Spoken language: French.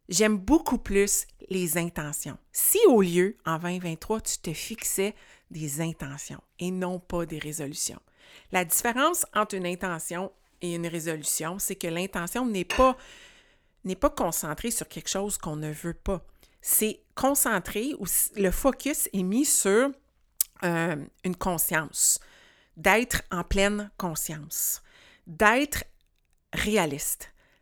j'aime beaucoup plus les intentions si au lieu en 2023 tu te fixais des intentions et non pas des résolutions la différence entre une intention et une résolution, c'est que l'intention n'est pas, n'est pas concentrée sur quelque chose qu'on ne veut pas. C'est concentré où le focus est mis sur euh, une conscience, d'être en pleine conscience, d'être réaliste,